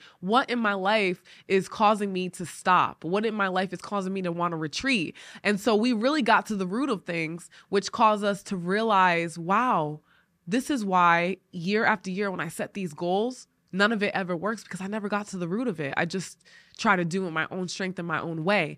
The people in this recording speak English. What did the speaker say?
what in my life is causing me to stop what in my life is causing me to want to retreat and so we really got to the root of things which caused us to realize wow this is why year after year when i set these goals none of it ever works because i never got to the root of it i just try to do it my own strength in my own way